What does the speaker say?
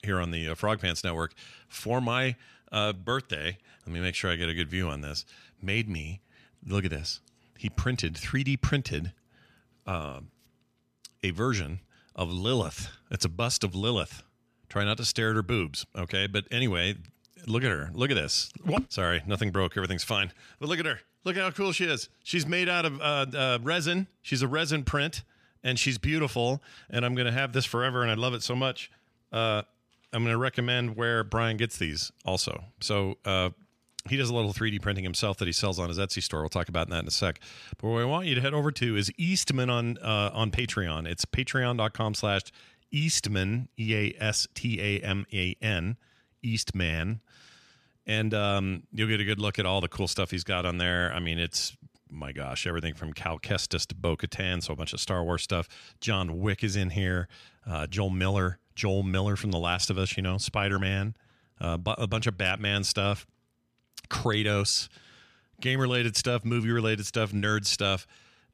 here on the uh, Frog Pants Network, for my uh birthday. Let me make sure I get a good view on this. Made me look at this. He printed, 3D printed, uh, a version of Lilith. It's a bust of Lilith. Try not to stare at her boobs. Okay, but anyway. Look at her. Look at this. Sorry, nothing broke. Everything's fine. But look at her. Look at how cool she is. She's made out of uh, uh, resin. She's a resin print, and she's beautiful. And I'm going to have this forever, and I love it so much. Uh, I'm going to recommend where Brian gets these, also. So uh, he does a little 3D printing himself that he sells on his Etsy store. We'll talk about that in a sec. But what I want you to head over to is Eastman on uh, on Patreon. It's Patreon.com/slash Eastman E A S T A M A N Eastman, and um, you'll get a good look at all the cool stuff he's got on there. I mean, it's my gosh, everything from Cal Kestis to Bo so a bunch of Star Wars stuff. John Wick is in here, uh, Joel Miller, Joel Miller from The Last of Us, you know, Spider Man, uh, a bunch of Batman stuff, Kratos, game related stuff, movie related stuff, nerd stuff,